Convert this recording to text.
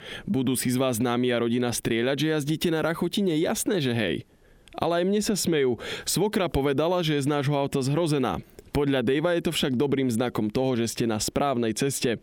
Budú si z vás známi a rodina strieľať, že jazdíte na rachotine? Jasné, že hej. Ale aj mne sa smejú. Svokra povedala, že je z nášho auta zhrozená. Podľa Deiva je to však dobrým znakom toho, že ste na správnej ceste.